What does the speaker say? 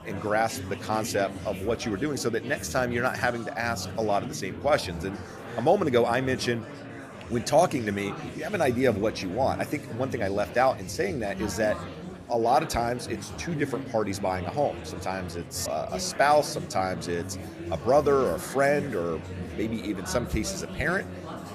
and grasp the concept of what you were doing so that next time you're not having to ask a lot of the same questions. And a moment ago, I mentioned when talking to me, you have an idea of what you want. I think one thing I left out in saying that is that a lot of times it's two different parties buying a home. Sometimes it's a spouse, sometimes it's a brother or a friend, or maybe even some cases a parent.